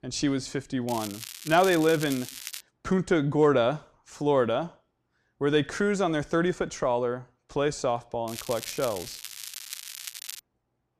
and she was 51. Now they live in Punta Gorda, Florida. Where they cruise on their 30 foot trawler, play softball, and collect shells.